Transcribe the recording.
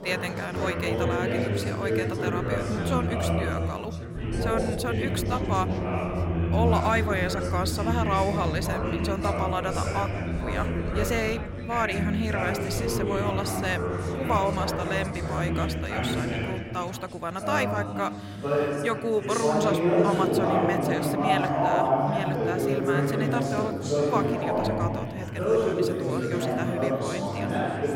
tietenkään oikeita lääkityksiä, oikeita terapioita, mutta se on yksi työkalu. Se on, se on yksi tapa olla aivojensa kanssa vähän rauhallisemmin. Se on tapa ladata akkuja. Ja se ei vaadi ihan hirveästi, siis se voi olla se... Kuva omasta lempipaikasta jossain niin kuin taustakuvana. Tai vaikka joku runsas Amazonin metsä, jos se miellyttää, miellyttää silmää. Et sen ei tarvitse olla kuin kuvakin, jota sä katot hetken aikaa, niin se tuo jo sitä hyvinvointia.